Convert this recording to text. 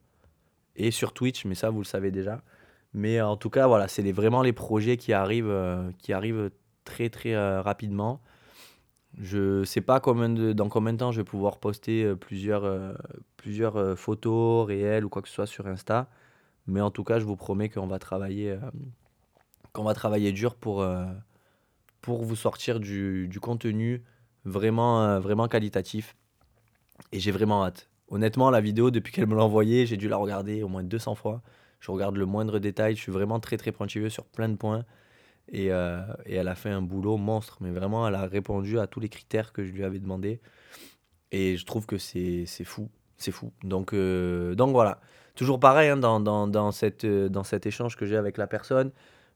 Et sur Twitch, mais ça vous le savez déjà. Mais en tout cas, voilà, c'est les, vraiment les projets qui arrivent, euh, qui arrivent très très euh, rapidement. Je sais pas combien de, dans combien de temps je vais pouvoir poster euh, plusieurs, euh, plusieurs photos réelles ou quoi que ce soit sur Insta. Mais en tout cas, je vous promets qu'on va travailler, euh, qu'on va travailler dur pour euh, pour vous sortir du, du contenu vraiment euh, vraiment qualitatif. Et j'ai vraiment hâte. Honnêtement, la vidéo, depuis qu'elle me l'a envoyée, j'ai dû la regarder au moins 200 fois. Je regarde le moindre détail. Je suis vraiment très très pointilleux sur plein de points. Et, euh, et elle a fait un boulot monstre, Mais vraiment, elle a répondu à tous les critères que je lui avais demandé. Et je trouve que c'est, c'est fou, c'est fou. Donc euh, donc voilà. Toujours pareil hein, dans, dans, dans cette dans cet échange que j'ai avec la personne.